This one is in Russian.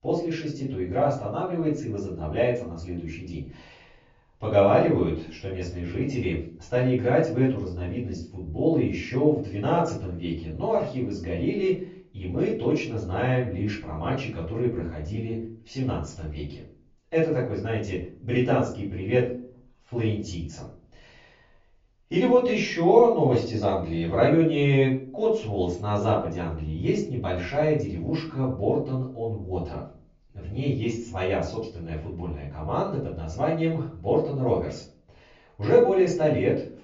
6, то игра останавливается и возобновляется на следующий день. Поговаривают, что местные жители стали играть в эту разновидность футбола еще в 12 веке, но архивы сгорели, и мы точно знаем лишь про матчи, которые проходили в 17 веке. Это такой, знаете, британский привет флорентийцам. Или вот еще новости из Англии. В районе Котсволс на западе Англии есть небольшая деревушка бортон он вотер В ней есть своя собственная футбольная команда под названием Бортон Роверс. Уже более ста лет в